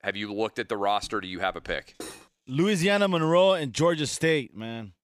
Have you looked at the roster? Do you have a pick? Louisiana, Monroe, and Georgia State, man.